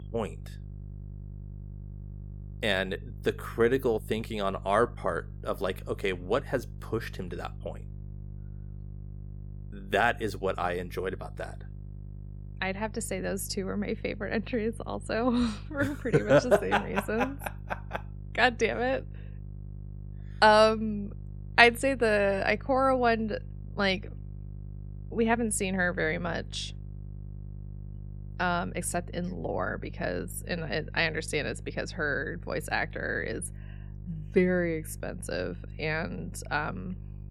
point. And the critical thinking on our part of like, okay, what has pushed him to that point? That is what I enjoyed about that. I'd have to say those two were my favorite entries also for pretty much the same reasons. God damn it. Um I'd say the Ikora one like we haven't seen her very much. Um, except in lore because, and I understand it's because her voice actor is very expensive. And, um,